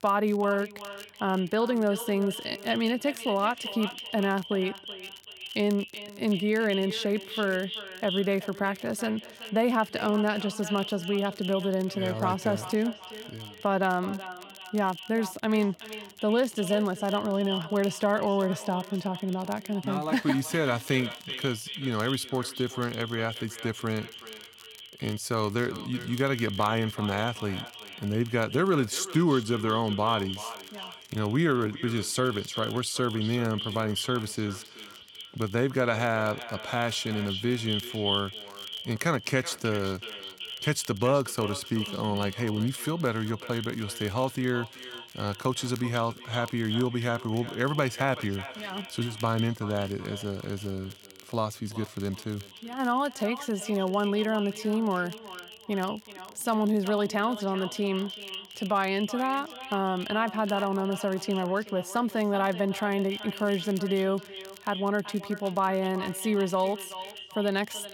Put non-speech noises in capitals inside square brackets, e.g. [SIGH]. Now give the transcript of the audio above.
body work, um, building those things. I mean, it takes a lot to keep an athlete in, in gear and in shape for every day for practice. And they have to own that just as much as we have to build it into yeah, their I process, like too. Yeah. But um, yeah. There's, I mean, the list is endless. I don't really know where to start or where to stop when talking about that kind of thing. No, I Like what you [LAUGHS] said, I think because you know every sport's different, every athlete's different, and so there you, you got to get buy-in from the athlete, and they've got they're really the stewards of their own bodies. Yeah, you know we are we're just servants, right? We're serving them, providing services, but they've got to have a passion and a vision for, and kind of catch the. Catch the bug, so to speak, mm-hmm. on like, hey, when you feel better, you'll play better, you'll stay healthier, uh, coaches will be health, happier, you'll be happier, we'll, everybody's happier. Yeah. So just buying into that as a, as a philosophy is good for them, too. Yeah, and all it takes is, you know, one leader on the team or, you know, someone who's really talented on the team to buy into that. Um, and I've had that on almost every team I've worked with. Something that I've been trying to encourage them to do, had one or two people buy in and see results. For the next